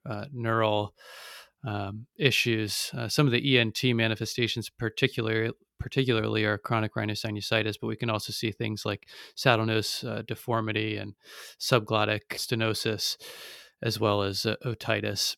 uh, neural um, issues. Uh, some of the ENT manifestations, particularly particularly, are chronic rhinosinusitis. But we can also see things like saddle nose uh, deformity and subglottic stenosis, as well as uh, otitis.